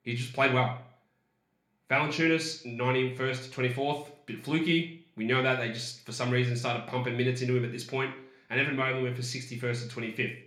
He just played well. Valentunas, 91st to 24th. Bit fluky. We know that. They just, for some reason, started pumping minutes into him at this point. And Evan Mobley went for 61st to 25th.